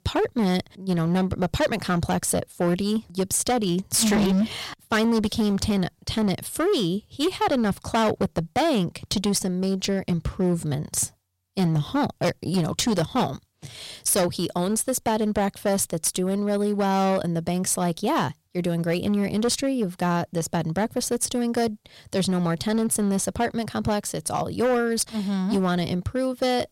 you know number, apartment complex at 40 Yipsteady street mm-hmm. finally became tenant free he had enough clout with the bank to do some major improvements in the home or you know to the home so he owns this bed and breakfast that's doing really well and the bank's like yeah you're doing great in your industry you've got this bed and breakfast that's doing good there's no more tenants in this apartment complex it's all yours mm-hmm. you want to improve it